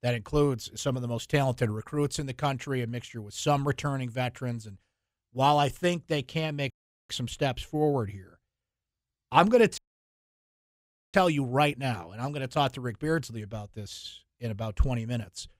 includes some of the most talented recruits in the country, a mixture with some returning veterans. And while I think they can make some steps forward here, I'm going to tell you right now, and I'm going to talk to Rick Beardsley about this in about 20 minutes